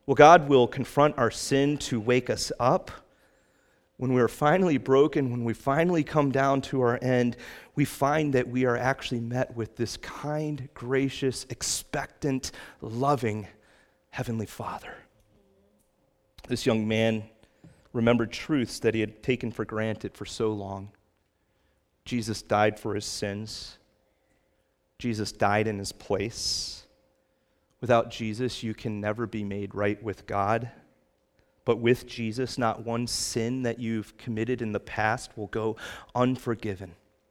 Well, God will confront our sin to wake us up. When we are finally broken, when we finally come down to our end, we find that we are actually met with this kind, gracious, expectant, loving Heavenly Father. This young man. Remembered truths that he had taken for granted for so long. Jesus died for his sins. Jesus died in his place. Without Jesus, you can never be made right with God. But with Jesus, not one sin that you've committed in the past will go unforgiven.